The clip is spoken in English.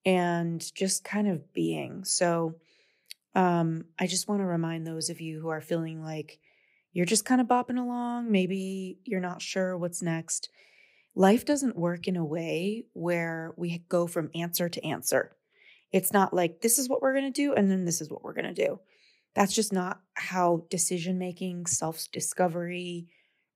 and just kind of being so um, i just want to remind those of you who are feeling like you're just kind of bopping along maybe you're not sure what's next life doesn't work in a way where we go from answer to answer it's not like this is what we're going to do, and then this is what we're going to do. That's just not how decision making, self discovery,